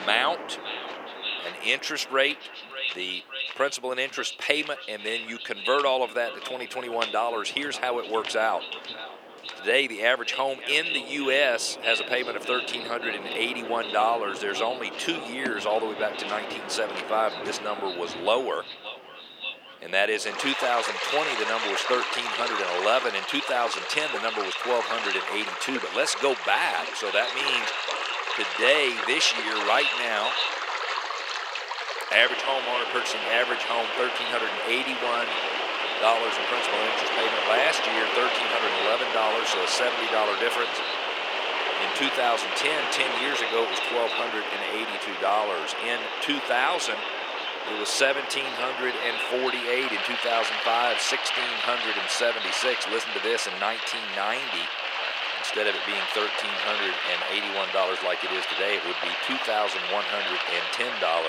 and interest rate the Principal and interest payment, and then you convert all of that to twenty twenty one dollars. Here's how it works out. Today the average home in the U.S. has a payment of thirteen hundred and eighty-one dollars. There's only two years all the way back to nineteen seventy-five that this number was lower. And that is in two thousand twenty the number was thirteen hundred and eleven. In two thousand ten the number was twelve hundred and eighty two. But let's go back. So that means today, this year, right now. Average homeowner purchasing average home, $1,381 in principal and interest payment. Last year, $1,311, so a $70 difference. In 2010, 10 years ago, it was $1,282. In 2000, it was 1748 In 2005, 1676 Listen to this. In 1990, instead of it being $1,381 like it is today, it would be $2,110.